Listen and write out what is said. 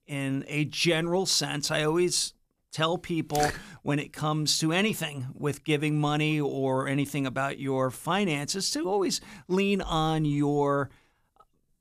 in a general sense. I always Tell people when it comes to anything with giving money or anything about your finances to always lean on your